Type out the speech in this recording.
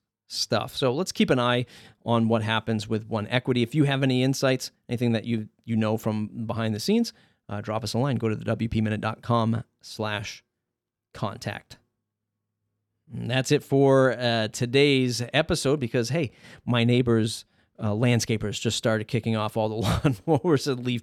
stuff, so let's keep an eye on what happens with one equity. If you have any insights, anything that you you know from behind the scenes, uh, drop us a line. Go to the thewpminute.com/contact. That's it for uh, today's episode. Because hey, my neighbors, uh, landscapers just started kicking off all the lawnmowers and leaf